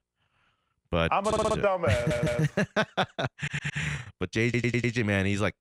But I'm a dumbass. but JJ, man, he's